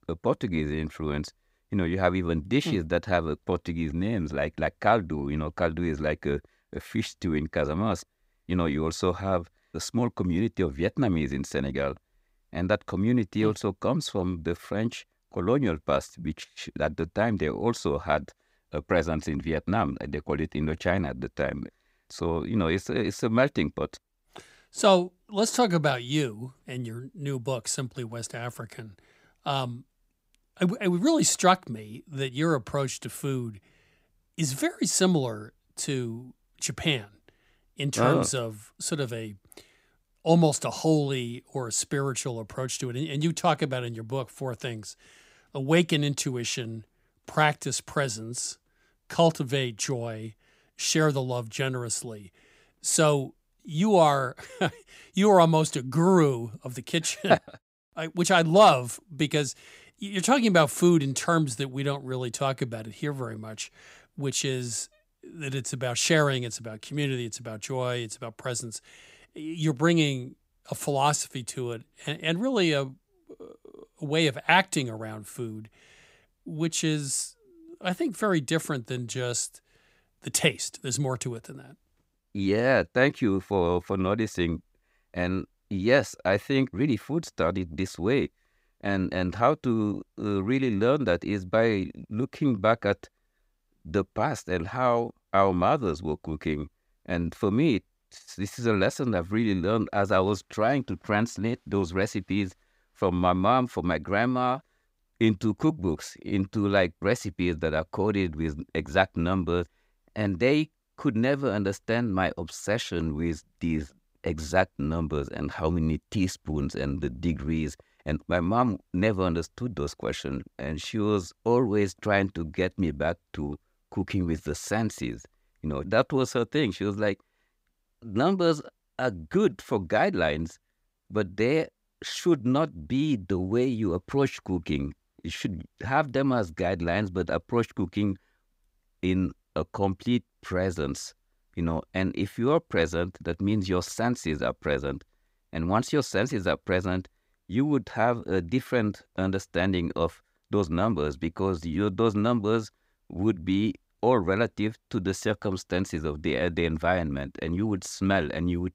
a Portuguese influence. You know, you have even dishes mm-hmm. that have a Portuguese names like like caldo. You know, caldo is like a, a fish stew in Casamance. You know, you also have a small community of Vietnamese in Senegal. And that community also comes from the French colonial past, which at the time they also had a presence in Vietnam. They called it Indochina at the time. So, you know, it's a, it's a melting pot. So let's talk about you and your new book, Simply West African. Um, it, w- it really struck me that your approach to food is very similar to Japan in terms oh. of sort of a almost a holy or a spiritual approach to it and you talk about in your book four things awaken intuition practice presence cultivate joy share the love generously so you are you are almost a guru of the kitchen which I love because you're talking about food in terms that we don't really talk about it here very much which is that it's about sharing it's about community it's about joy it's about presence you're bringing a philosophy to it, and really a, a way of acting around food, which is, I think, very different than just the taste. There's more to it than that. Yeah, thank you for, for noticing. And yes, I think really food started this way, and and how to uh, really learn that is by looking back at the past and how our mothers were cooking. And for me. This is a lesson I've really learned as I was trying to translate those recipes from my mom, from my grandma, into cookbooks, into like recipes that are coded with exact numbers. And they could never understand my obsession with these exact numbers and how many teaspoons and the degrees. And my mom never understood those questions. And she was always trying to get me back to cooking with the senses. You know, that was her thing. She was like, Numbers are good for guidelines but they should not be the way you approach cooking you should have them as guidelines but approach cooking in a complete presence you know and if you are present that means your senses are present and once your senses are present you would have a different understanding of those numbers because your those numbers would be all relative to the circumstances of the uh, the environment, and you would smell, and you would